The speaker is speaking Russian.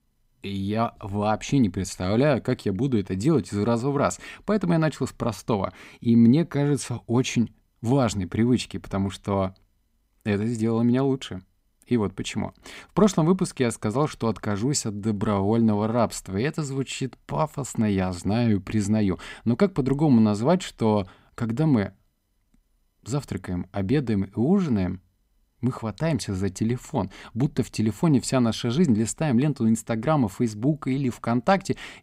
я вообще не представляю, как я буду это делать из раза в раз. Поэтому я начал с простого. И мне кажется, очень важной привычки, потому что это сделало меня лучше. И вот почему. В прошлом выпуске я сказал, что откажусь от добровольного рабства. И это звучит пафосно, я знаю и признаю. Но как по-другому назвать, что когда мы завтракаем, обедаем и ужинаем, мы хватаемся за телефон, будто в телефоне вся наша жизнь. Листаем ленту Инстаграма, Фейсбука или ВКонтакте,